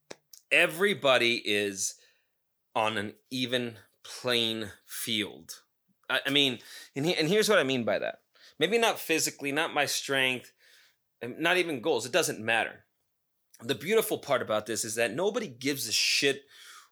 Everybody is on an even playing field. I, I mean, and he, and here's what I mean by that. Maybe not physically, not my strength, not even goals. It doesn't matter. The beautiful part about this is that nobody gives a shit